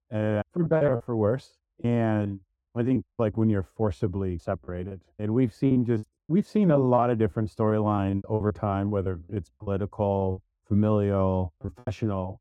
uh, for better or for worse. And I think like when you're forcibly separated, and we've seen just we've seen a lot of different storylines over time, whether it's political, familial, professional,